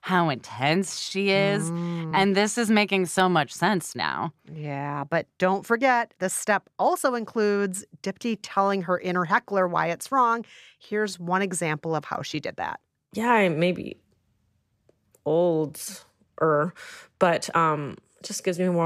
how intense she is, mm. and this is making so much sense now. Yeah, but don't forget, this step also includes Dipti telling her inner heckler why it's wrong. Here's one example of how she did that. Yeah, maybe old or but it um, just gives me